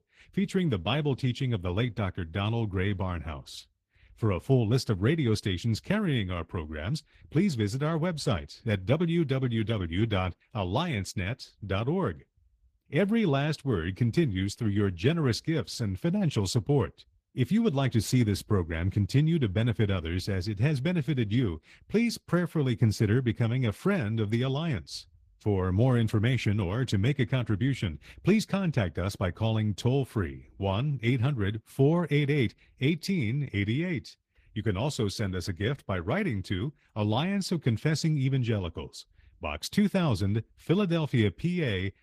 featuring the Bible teaching of the late Dr. Donald Gray Barnhouse. For a full list of radio stations carrying our programs, please visit our website at www.alliancenet.org. Every last word continues through your generous gifts and financial support. If you would like to see this program continue to benefit others as it has benefited you, please prayerfully consider becoming a friend of the Alliance. For more information or to make a contribution, please contact us by calling toll free 1 800 488 1888. You can also send us a gift by writing to Alliance of Confessing Evangelicals, Box 2000, Philadelphia, PA.